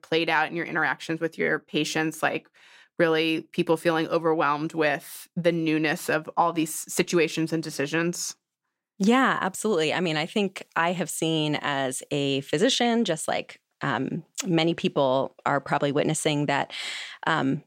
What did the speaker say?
played out in your interactions with your patients, like really people feeling overwhelmed with the newness of all these situations and decisions? Yeah, absolutely. I mean, I think I have seen as a physician, just like um, many people are probably witnessing that um,